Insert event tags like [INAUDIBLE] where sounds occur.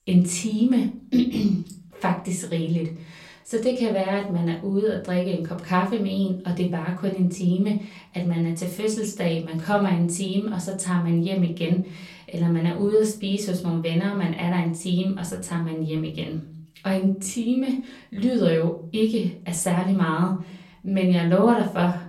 en time... [TRYK] faktisk rigeligt. Så det kan være, at man er ude og drikke en kop kaffe med en, og det var kun en time. At man er til fødselsdag, man kommer en time, og så tager man hjem igen. Eller man er ude og spise hos nogle venner, og man er der en time, og så tager man hjem igen. Og en time lyder jo ikke af særlig meget, men jeg lover dig for,